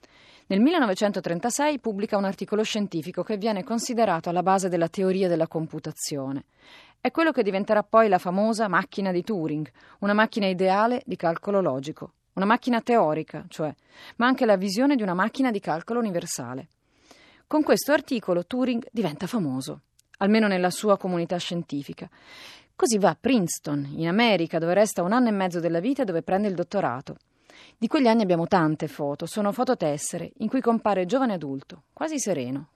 Nel 1936 pubblica un articolo scientifico che viene considerato alla base della teoria della computazione. È quello che diventerà poi la famosa macchina di Turing, una macchina ideale di calcolo logico, una macchina teorica, cioè, ma anche la visione di una macchina di calcolo universale. Con questo articolo Turing diventa famoso, almeno nella sua comunità scientifica. Così va a Princeton, in America, dove resta un anno e mezzo della vita e dove prende il dottorato. Di quegli anni abbiamo tante foto, sono fototessere in cui compare giovane adulto, quasi sereno,